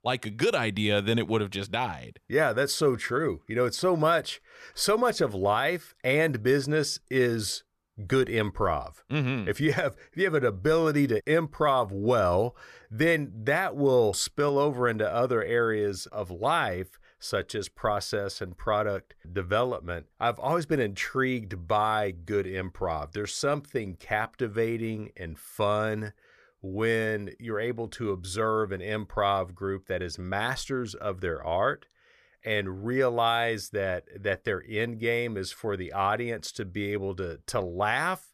like a good idea then it would have just died. Yeah, that's so true. You know, it's so much so much of life and business is good improv. Mm-hmm. If you have if you have an ability to improv well, then that will spill over into other areas of life such as process and product development. I've always been intrigued by good improv. There's something captivating and fun when you're able to observe an improv group that is masters of their art and realize that that their end game is for the audience to be able to to laugh